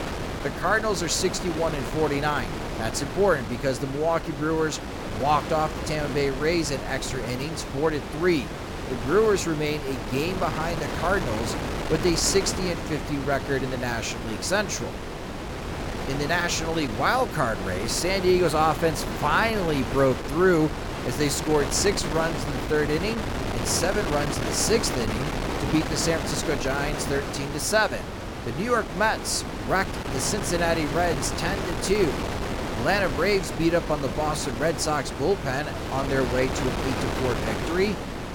The Cardinals are 61 and 49. That's important because the Milwaukee Brewers walked off the Tampa Bay Rays in extra innings 4 3. The Brewers remain a game behind the Cardinals with a 60 and 50 record in the National League Central in the national league wildcard race san diego's offense finally broke through as they scored six runs in the third inning and seven runs in the sixth inning to beat the san francisco giants 13 to 7 the new york mets wrecked the cincinnati reds 10 to 2 atlanta braves beat up on the boston red sox bullpen on their way to an 8 to 4 victory